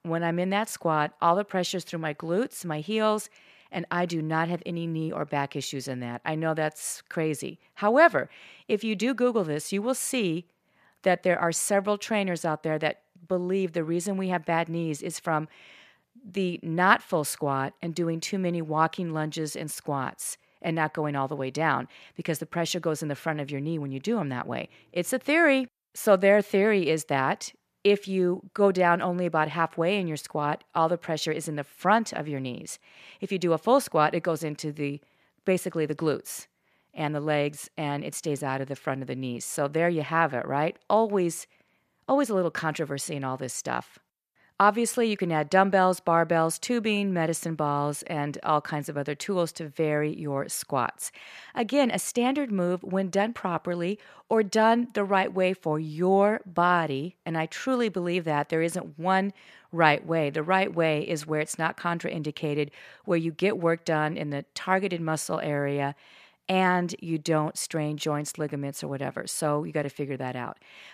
when I'm in that squat, all the pressure's through my glutes, my heels. And I do not have any knee or back issues in that. I know that's crazy. However, if you do Google this, you will see that there are several trainers out there that believe the reason we have bad knees is from the not full squat and doing too many walking lunges and squats and not going all the way down because the pressure goes in the front of your knee when you do them that way. It's a theory. So, their theory is that if you go down only about halfway in your squat all the pressure is in the front of your knees if you do a full squat it goes into the basically the glutes and the legs and it stays out of the front of the knees so there you have it right always always a little controversy in all this stuff Obviously, you can add dumbbells, barbells, tubing, medicine balls, and all kinds of other tools to vary your squats. Again, a standard move when done properly or done the right way for your body. And I truly believe that there isn't one right way. The right way is where it's not contraindicated, where you get work done in the targeted muscle area. And you don't strain joints, ligaments, or whatever. So you gotta figure that out.